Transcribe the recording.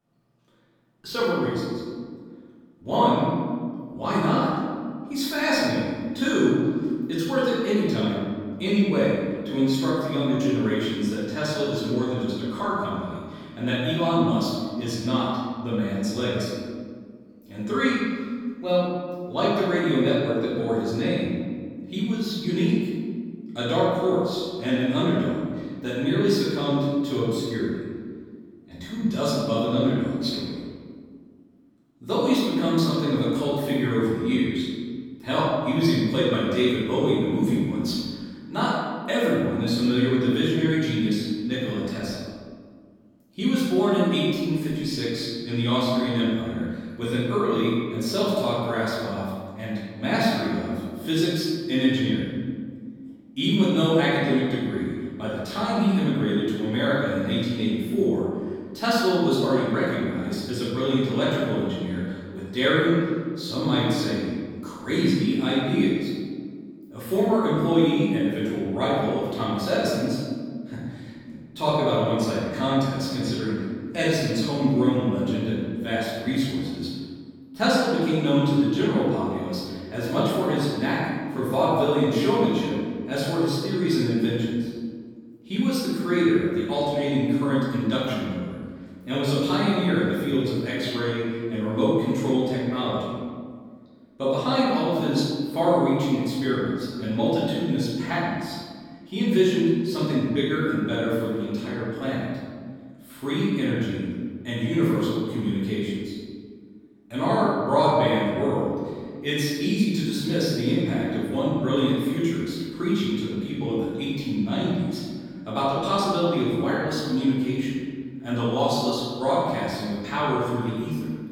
Several reasons. One, why not? He's fascinating. Two, it's worth it any time, any way to instruct the younger generations that Tesla is more than just a car company, and that Elon Musk is not the man's legacy. And three. Well, like the radio network that bore his name, he was unique. A dark horse and an underdog that nearly succumbed to obscurity. And who doesn't love an underdog story? Though he's become something of a cult figure over the years hell, he was even played by David Bowie in a movie once not everyone is familiar with the visionary genius Nikola Tesla. He was born in 1856 in the Austrian Empire with an early and self taught grasp of and mastery of physics and engineering. Even with no academic degree, by the time he immigrated to America in 1884, Tesla was already recognized as a brilliant electrical engineer with daring, some might say, crazy ideas. A former employee and eventual rival of Thomas Edison's, and talk about a one-sided contest considering edison's homegrown legend and vast resources. tesla became known to the general populace as much for his knack for vaudevillian showmanship as for his theories and inventions he was the creator of the alternating current induction motor and was a pioneer in the fields of x ray and remote control technology but behind all of his far reaching experiments and multitudinous patents. He envisioned something bigger and better for the entire planet free energy and universal communications. In our broadband world, it's easy to dismiss the impact of one brilliant futurist preaching to the people of the 1890s about the possibility of wireless communication and the lossless broadcasting of power through the ether.